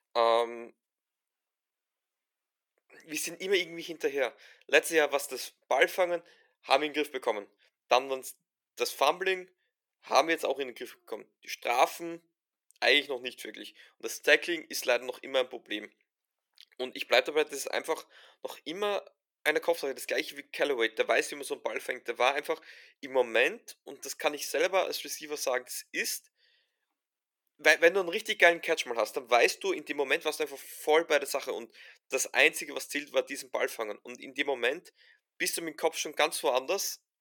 Ähm, wir sind immer irgendwie hinterher, letztes Jahr was das Ball fangen, haben wir in den Griff bekommen, Dann das Fumbling haben wir jetzt auch in den Griff bekommen, die Strafen eigentlich noch nicht wirklich und das Tackling ist leider noch immer ein Problem. Und ich bleibe dabei, das ist einfach noch immer eine Kopfsache. Das gleiche wie Callaway, der weiß, wie man so einen Ball fängt. Der war einfach im Moment, und das kann ich selber als Receiver sagen: es ist, wenn du einen richtig geilen Catch mal hast, dann weißt du, in dem Moment warst du einfach voll bei der Sache. Und das Einzige, was zählt, war diesen Ball fangen. Und in dem Moment bist du mit dem Kopf schon ganz woanders,